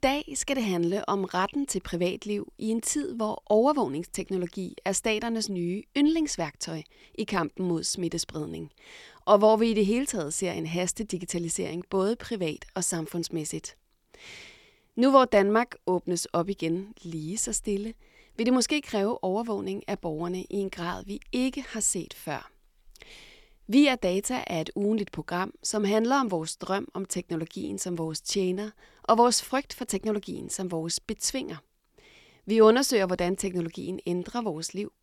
dag skal det handle om retten til privatliv i en tid, hvor overvågningsteknologi er staternes nye yndlingsværktøj i kampen mod smittespredning. Og hvor vi i det hele taget ser en haste digitalisering både privat og samfundsmæssigt. Nu hvor Danmark åbnes op igen lige så stille, vil det måske kræve overvågning af borgerne i en grad, vi ikke har set før. Vi er Data er et ugenligt program, som handler om vores drøm om teknologien som vores tjener og vores frygt for teknologien som vores betvinger. Vi undersøger, hvordan teknologien ændrer vores liv